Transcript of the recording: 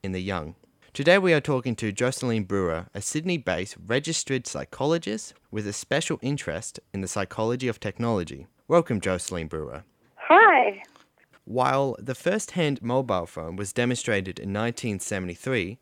in the young Today we are talking to Jocelyn Brewer, a Sydney-based registered psychologist with a special interest in the psychology of technology. Welcome Jocelyn Brewer. Hi. While the first hand mobile phone was demonstrated in 1973,